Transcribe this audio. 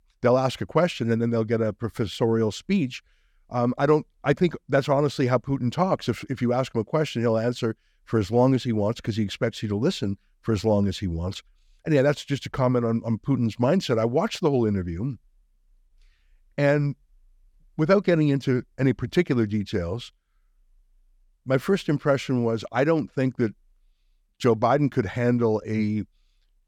They'll ask a question, and then they'll get a professorial speech. Um, I don't—I think that's honestly how Putin talks. If—if if you ask him a question, he'll answer for as long as he wants because he expects you to listen for as long as he wants. And yeah, that's just a comment on, on Putin's mindset. I watched the whole interview, and without getting into any particular details. My first impression was I don't think that Joe Biden could handle a